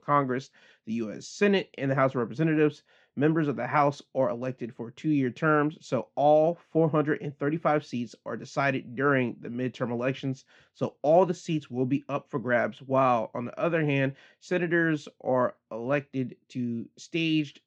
Congress, the U.S. Senate and the House of Representatives. Members of the House are elected for two year terms. So all 435 seats are decided during the midterm elections. So all the seats will be up for grabs. While on the other hand, senators are elected to staged